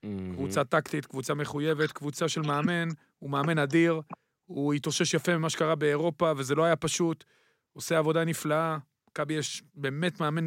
קבוצה טקטית, קבוצה מחויבת, קבוצה של מאמן, הוא מאמן אדיר, הוא התאושש יפה ממה שקרה באירופה, וזה לא היה פשוט. עושה עבודה נפלאה, מכבי יש באמת